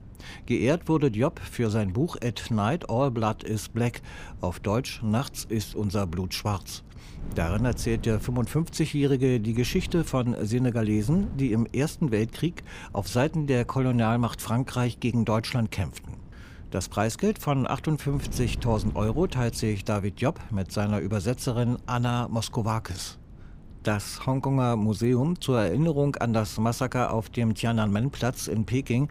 Geehrt wurde Job für sein Buch At Night All Blood Is Black, auf Deutsch Nachts ist unser Blut schwarz. Darin erzählt der 55-Jährige die Geschichte von Senegalesen, die im Ersten Weltkrieg auf Seiten der Kolonialmacht Frankreich gegen Deutschland kämpften. Das Preisgeld von 58.000 Euro teilt sich David Job mit seiner Übersetzerin Anna Moskowakis. Das Hongkonger Museum zur Erinnerung an das Massaker auf dem Tiananmen-Platz in Peking